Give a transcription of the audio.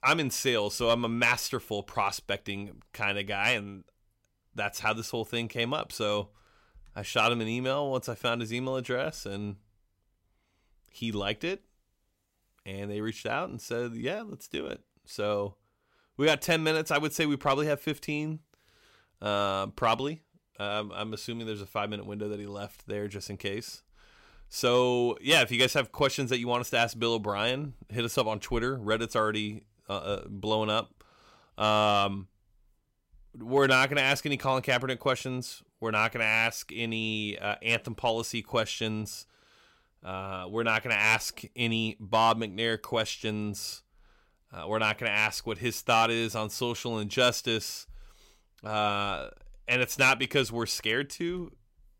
I'm in sales, so I'm a masterful prospecting kind of guy, and that's how this whole thing came up. So I shot him an email once I found his email address, and he liked it, and they reached out and said, "Yeah, let's do it." So we got ten minutes. I would say we probably have fifteen, uh, probably. Uh, I'm assuming there's a five minute window that he left there just in case. So yeah, if you guys have questions that you want us to ask Bill O'Brien, hit us up on Twitter. Reddit's already uh, blowing up. Um, we're not going to ask any Colin Kaepernick questions. We're not going to ask any uh, anthem policy questions. Uh, we're not going to ask any Bob McNair questions. Uh, we're not going to ask what his thought is on social injustice. Uh, and it's not because we're scared to.